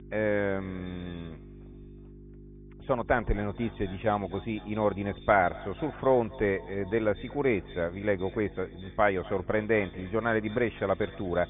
ehm, sono tante le notizie diciamo così in ordine sparso sul fronte eh, della sicurezza vi leggo questa, un paio sorprendenti il giornale di Brescia l'apertura